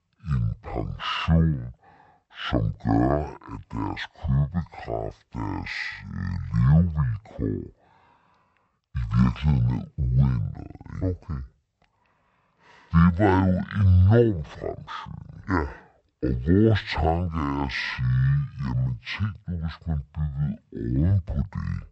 en pension, som gør, at deres købekraft, deres levevilkår i virkeligheden er uændret. Ikke? Okay. Det var jo enormt fremsynet. Yeah. Og vores tanke er at sige, jamen tænk nu, hvis man byggede oven på det